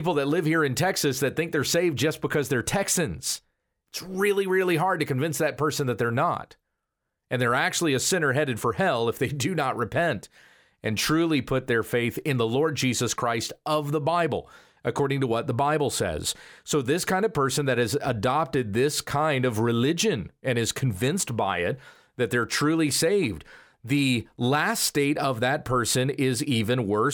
that live here in Texas that think they're saved just because they're Texans. It's really, really hard to convince that person that they're not. And they're actually a sinner headed for hell if they do not repent and truly put their faith in the Lord Jesus Christ of the Bible, according to what the Bible says. So, this kind of person that has adopted this kind of religion and is convinced by it that they're truly saved, the last state of that person is even